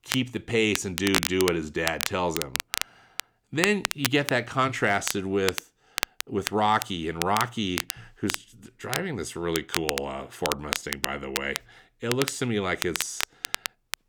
keep the pace and do do what his dad tells him, then you get that contrasted with with Rocky and Rocky, who's driving this really cool uh, Ford Mustang. By the way, it looks to me like it's